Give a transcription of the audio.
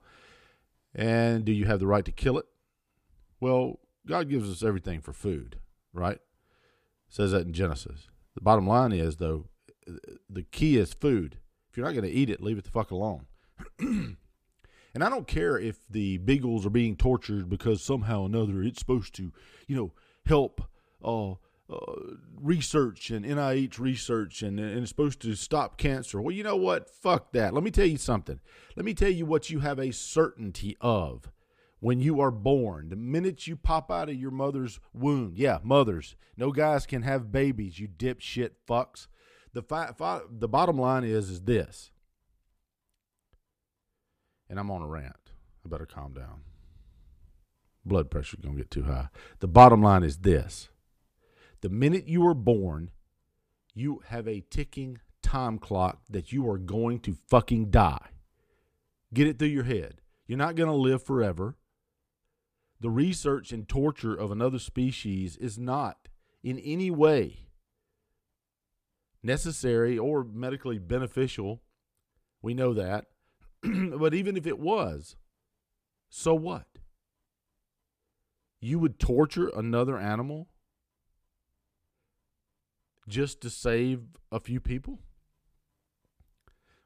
and do you have the right to kill it? Well, God gives us everything for food, right? Says that in Genesis. The bottom line is though, the key is food. If you're not gonna eat it, leave it the fuck alone. And I don't care if the Beagles are being tortured because somehow or another it's supposed to, you know, help uh, uh, research and NIH research and, and it's supposed to stop cancer. Well, you know what? Fuck that. Let me tell you something. Let me tell you what you have a certainty of when you are born. The minute you pop out of your mother's womb, yeah, mothers. No guys can have babies, you dipshit fucks. The, fi- fi- the bottom line is, is this. And I'm on a rant. I better calm down. Blood pressure's gonna get too high. The bottom line is this the minute you are born, you have a ticking time clock that you are going to fucking die. Get it through your head. You're not gonna live forever. The research and torture of another species is not in any way necessary or medically beneficial. We know that. but even if it was so what you would torture another animal just to save a few people